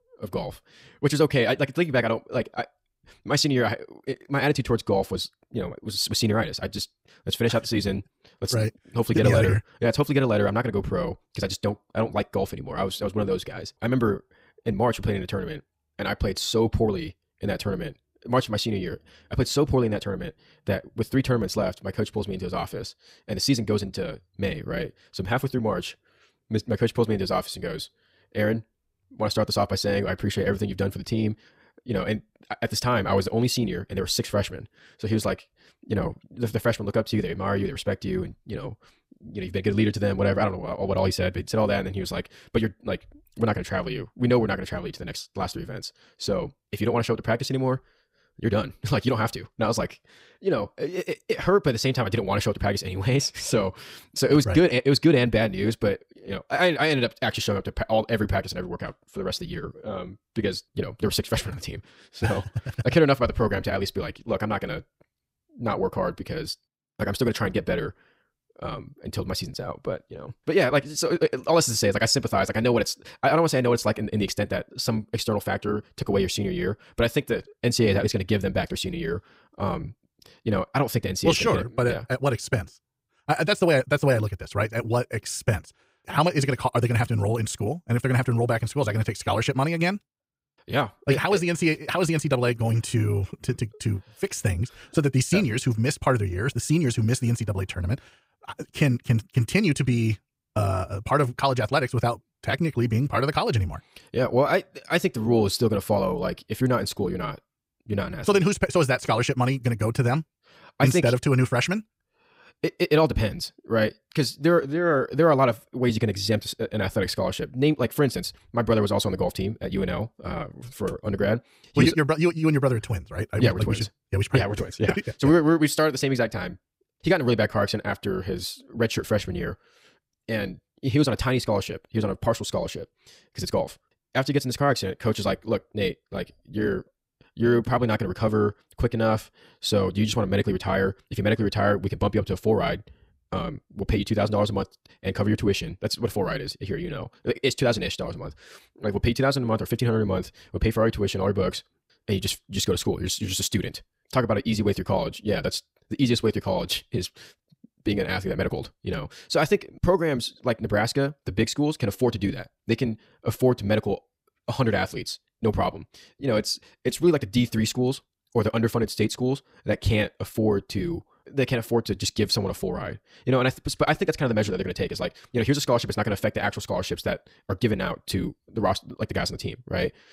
of golf, which is okay. I like thinking back, I don't like, I, my senior year, I, it, my attitude towards golf was, you know, was was senioritis. I just let's finish out the season. Let's right. hopefully get, get a letter. Yeah, let's hopefully get a letter. I'm not gonna go pro because I just don't. I don't like golf anymore. I was I was one of those guys. I remember in March we played in a tournament and I played so poorly in that tournament. March of my senior year, I played so poorly in that tournament that with three tournaments left, my coach pulls me into his office and the season goes into May, right? So halfway through March, my coach pulls me into his office and goes, "'Aaron, want to start this off by saying "'I appreciate everything you've done for the team.'" You know, and at this time I was the only senior and there were six freshmen. So he was like, you know, the, the freshmen look up to you, they admire you, they respect you, and you know, you know you've been a good leader to them whatever i don't know all what all he said but he said all that and then he was like but you're like we're not going to travel you we know we're not going to travel you to the next last three events so if you don't want to show up to practice anymore you're done like you don't have to now i was like you know it, it, it hurt but at the same time i didn't want to show up to practice anyways so so it was right. good and, it was good and bad news but you know I, I ended up actually showing up to all every practice and every workout for the rest of the year um because you know there were six freshmen on the team so i cared enough about the program to at least be like look i'm not gonna not work hard because like i'm still gonna try and get better um, until my season's out. But you know. But yeah, like so it, it, all this is to say is like I sympathize. Like I know what it's I, I don't want to say I know what it's like in, in the extent that some external factor took away your senior year. But I think the NCA is at least going to give them back their senior year. Um you know, I don't think the NCA well, should sure, but at, yeah. at what expense? I, I that's the way I that's the way I look at this, right? At what expense. How much is it going to? Co- are they going to have to enroll in school? And if they're going to have to enroll back in school, is that going to take scholarship money again? Yeah. Like it, How it, is the NCAA? How is the NCAA going to to to to fix things so that these seniors uh, who've missed part of their years, the seniors who missed the NCAA tournament, can can continue to be uh, a part of college athletics without technically being part of the college anymore? Yeah, well, I I think the rule is still gonna follow. Like, if you're not in school, you're not you're not an athlete. So then, who's so is that scholarship money gonna go to them? I instead think instead of to a new freshman. It it, it all depends, right? Because there there are there are a lot of ways you can exempt an athletic scholarship. Name, like for instance, my brother was also on the golf team at UNL uh, for undergrad. Well, was, you, your bro- you, you and your brother are twins, right? I, yeah, we, we're like, twins. We should, yeah, we should. Probably yeah, we're twins. Yeah. yeah. So yeah. we were, we, were, we started at the same exact time. He got in a really bad car accident after his red shirt freshman year, and he was on a tiny scholarship. He was on a partial scholarship because it's golf. After he gets in this car accident, coach is like, "Look, Nate, like you're you're probably not going to recover quick enough." So, do you just want to medically retire? If you medically retire, we can bump you up to a full ride. Um, we'll pay you two thousand dollars a month and cover your tuition. That's what a full ride is here. You know, it's two thousand ish dollars a month. Like we'll pay you two thousand a month or fifteen hundred a month. We'll pay for all your tuition, all your books, and you just you just go to school. You're just, you're just a student. Talk about an easy way through college. Yeah, that's the easiest way through college is being an athlete at MedGold you know so i think programs like nebraska the big schools can afford to do that they can afford to medical 100 athletes no problem you know it's it's really like the d3 schools or the underfunded state schools that can't afford to they can't afford to just give someone a full ride you know and i th- but i think that's kind of the measure that they're going to take is like you know here's a scholarship it's not going to affect the actual scholarships that are given out to the roster, like the guys on the team right